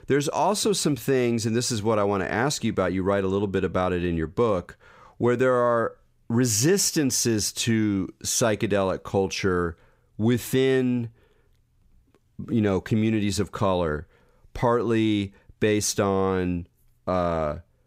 there's also some things, and this is what i want to ask you about, you write a little bit about it in your book, where there are resistances to psychedelic culture, Within you know, communities of color, partly based on uh,